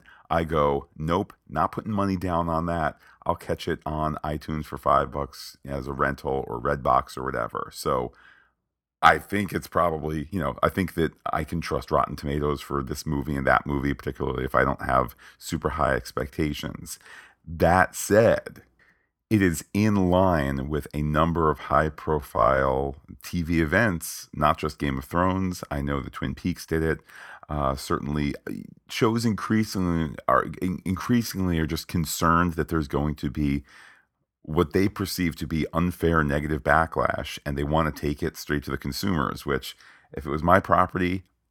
14%, I go, Nope, not putting money down on that. I'll catch it on iTunes for five bucks as a rental or Red Box or whatever. So I think it's probably, you know, I think that I can trust Rotten Tomatoes for this movie and that movie, particularly if I don't have super high expectations. That said, it is in line with a number of high-profile TV events, not just Game of Thrones. I know the Twin Peaks did it. Uh, certainly, shows increasingly are increasingly are just concerned that there's going to be what they perceive to be unfair, negative backlash, and they want to take it straight to the consumers. Which, if it was my property,